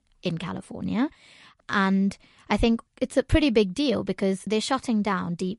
in California. And I think it's a pretty big deal because they're shutting down Deep